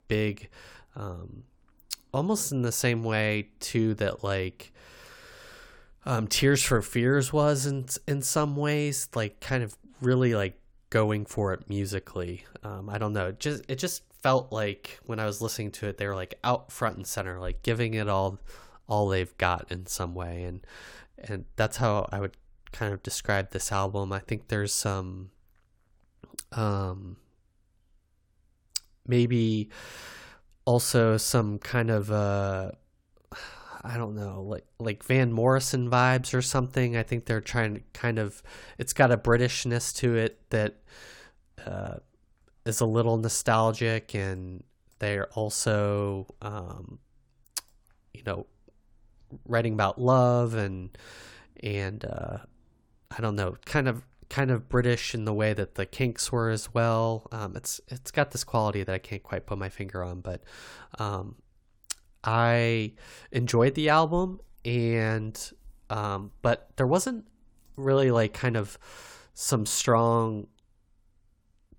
big, um, almost in the same way, too, that like. Um, tears for fears was in in some ways like kind of really like going for it musically um i don't know it just it just felt like when i was listening to it they were like out front and center like giving it all all they've got in some way and and that's how i would kind of describe this album i think there's some um maybe also some kind of uh I don't know like like Van Morrison vibes or something. I think they're trying to kind of it's got a Britishness to it that uh is a little nostalgic and they're also um you know writing about love and and uh I don't know kind of kind of British in the way that the Kinks were as well. Um it's it's got this quality that I can't quite put my finger on but um I enjoyed the album and um but there wasn't really like kind of some strong